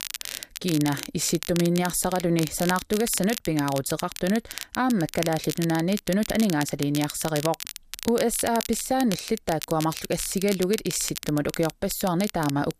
. Kiina issi , kui meie sõnade üle nii sõnard , kes on nüüd pingutsevatunud , amm kellele tunnenud ning asi nii hästi . USA pisse nüüd täna kui amatukas siin kellugi issi , kui muidugi ok. hoopis suurneid